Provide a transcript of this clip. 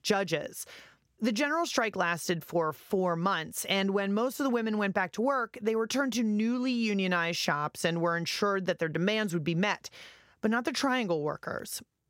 judges. The general strike lasted for four months, and when most of the women went back to work, they returned to newly unionized shops and were ensured that their demands would be met, but not the triangle workers.